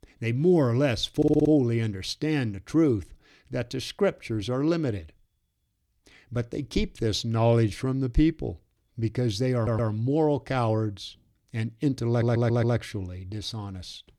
they more or less fully understand the truth that the scriptures are limited. But they keep this knowledge from the people because they are moral cowards and intellectually dishonest.